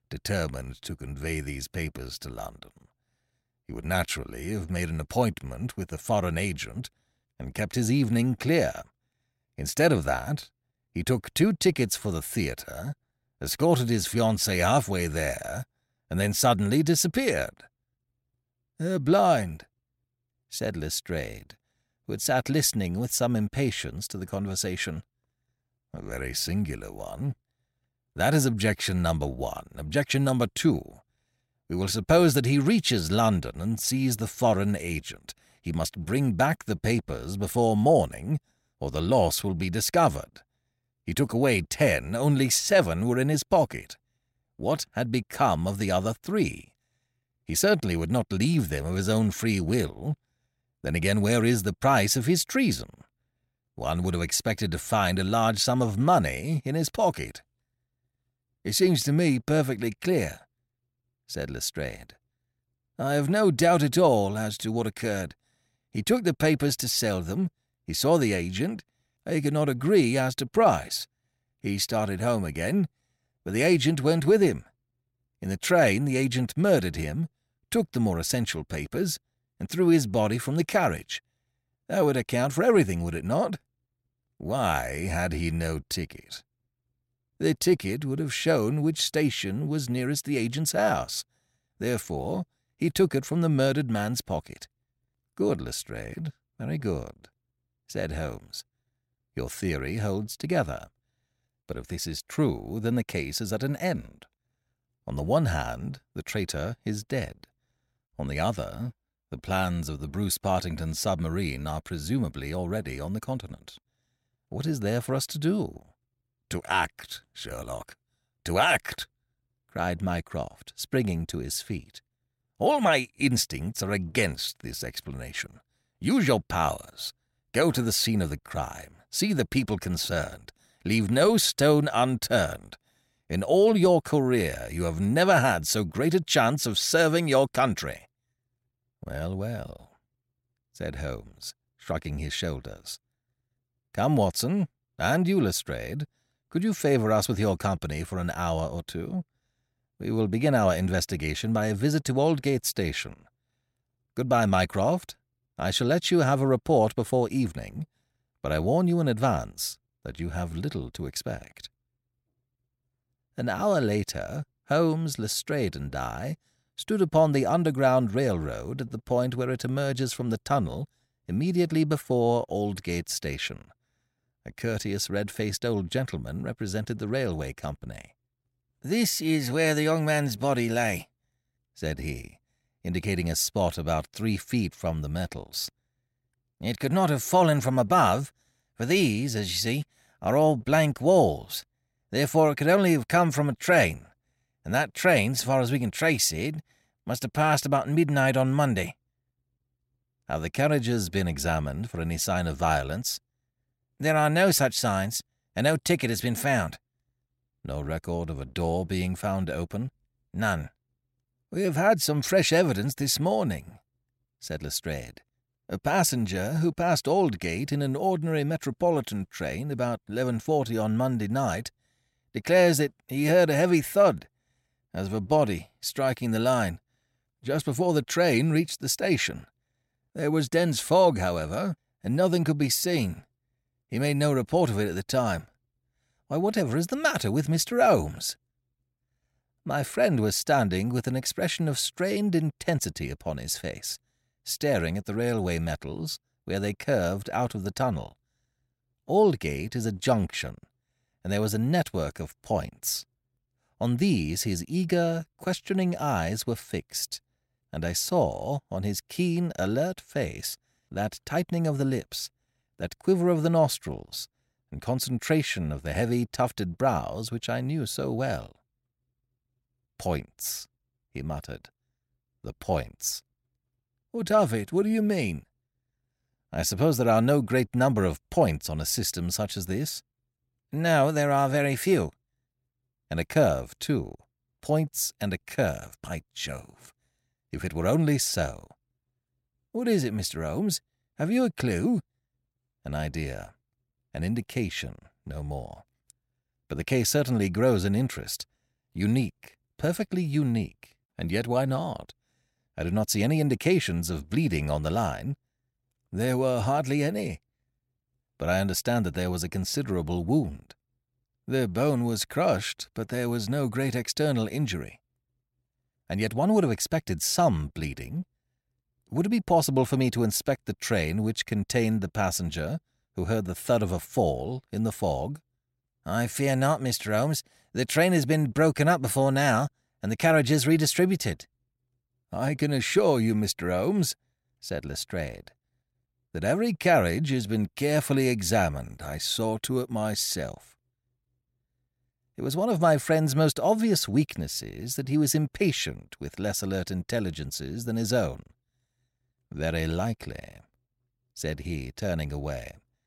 determined to convey these papers to london would naturally have made an appointment with the foreign agent, and kept his evening clear. Instead of that, he took two tickets for the theatre, escorted his fiancee halfway there, and then suddenly disappeared. They're blind," said Lestrade, who had sat listening with some impatience to the conversation. A very singular one. That is objection number one. Objection number two. We will suppose that he reaches London and sees the foreign agent. He must bring back the papers before morning, or the loss will be discovered. He took away ten, only seven were in his pocket. What had become of the other three? He certainly would not leave them of his own free will. Then again, where is the price of his treason? One would have expected to find a large sum of money in his pocket. It seems to me perfectly clear. Said Lestrade. I have no doubt at all as to what occurred. He took the papers to sell them, he saw the agent, they could not agree as to price. He started home again, but the agent went with him. In the train, the agent murdered him, took the more essential papers, and threw his body from the carriage. That would account for everything, would it not? Why had he no ticket? the ticket would have shown which station was nearest the agent's house therefore he took it from the murdered man's pocket good Lestrade very good said holmes your theory holds together but if this is true then the case is at an end on the one hand the traitor is dead on the other the plans of the bruce partington submarine are presumably already on the continent what is there for us to do to act, Sherlock. To act! cried Mycroft, springing to his feet. All my instincts are against this explanation. Use your powers. Go to the scene of the crime. See the people concerned. Leave no stone unturned. In all your career, you have never had so great a chance of serving your country. Well, well, said Holmes, shrugging his shoulders. Come, Watson, and you, Lestrade. Could you favour us with your company for an hour or two? We will begin our investigation by a visit to Aldgate Station. Goodbye, Mycroft. I shall let you have a report before evening, but I warn you in advance that you have little to expect. An hour later, Holmes, Lestrade, and I stood upon the Underground Railroad at the point where it emerges from the tunnel immediately before Aldgate Station." A courteous red-faced old gentleman represented the railway company. This is where the young man's body lay, said he, indicating a spot about three feet from the metals. It could not have fallen from above, for these, as you see, are all blank walls, therefore it could only have come from a train, and that train, so far as we can trace it, must have passed about midnight on Monday. Have the carriages been examined for any sign of violence, there are no such signs, and no ticket has been found. No record of a door being found open. None. We have had some fresh evidence this morning, said Lestrade. A passenger who passed Aldgate in an ordinary metropolitan train about eleven forty on Monday night declares that he heard a heavy thud, as of a body striking the line, just before the train reached the station. There was dense fog, however, and nothing could be seen. He made no report of it at the time. Why, whatever is the matter with Mr. Holmes? My friend was standing with an expression of strained intensity upon his face, staring at the railway metals where they curved out of the tunnel. Aldgate is a junction, and there was a network of points. On these his eager, questioning eyes were fixed, and I saw on his keen, alert face that tightening of the lips. That quiver of the nostrils and concentration of the heavy, tufted brows which I knew so well. Points, he muttered. The points. What of it? What do you mean? I suppose there are no great number of points on a system such as this. No, there are very few. And a curve, too. Points and a curve, by Jove! If it were only so. What is it, Mr. Holmes? Have you a clue? An idea, an indication no more. But the case certainly grows in interest. Unique, perfectly unique, and yet why not? I did not see any indications of bleeding on the line. There were hardly any. But I understand that there was a considerable wound. The bone was crushed, but there was no great external injury. And yet one would have expected some bleeding. Would it be possible for me to inspect the train which contained the passenger, who heard the thud of a fall, in the fog? I fear not, Mr. Holmes. The train has been broken up before now, and the carriages redistributed. I can assure you, Mr. Holmes, said Lestrade, that every carriage has been carefully examined. I saw to it myself. It was one of my friend's most obvious weaknesses that he was impatient with less alert intelligences than his own. Very likely, said he, turning away.